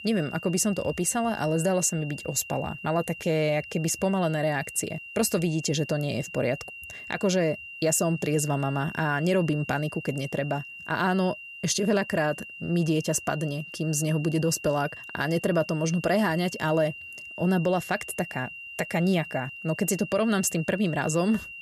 neviem, ako by som to opísala, ale zdala sa mi byť ospala. Mala také, keby spomalené reakcie. Prosto vidíte, že to nie je v poriadku. Akože ja som triezva mama a nerobím paniku, keď netreba. A áno, ešte veľakrát mi dieťa spadne, kým z neho bude dospelák. A netreba to možno preháňať, ale... Ona bola fakt taká taká nejaká. No keď si to porovnám s tým prvým razom,